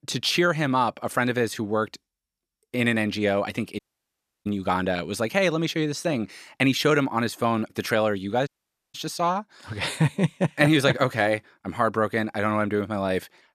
to cheer him up a friend of his who worked in an NGO, I think in Uganda, was like, "Hey, let me show you this thing." And he showed him on his phone the trailer you guys just saw. Okay, and he was like, "Okay, I'm heartbroken. I don't know what I'm doing with my life.